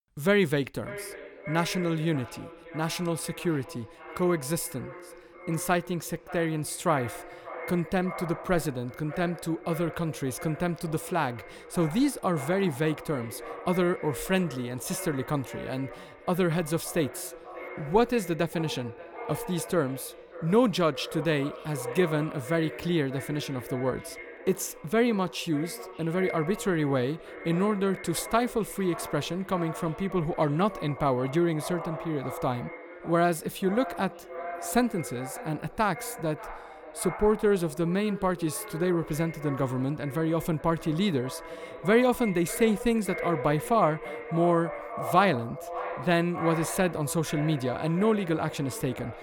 Very vague terms national unity, national security, coexistence, inciting sectarian strife, contempt to the president, contempt to other countries, contempt to the flag. So these are very vague terms other or friendly and sisterly country and other heads of states. What is the definition of these terms? No judge today has given a very clear definition of the words. It's very much used in a very arbitrary way in order to stifle free expression coming from people who are not in power during a certain period of time. Whereas, if you look at sentences and attacks that Supporters of the main parties today represented in government and very often party leaders, very often they say things that are by far more violent than what is said on social media, and no legal action is taken.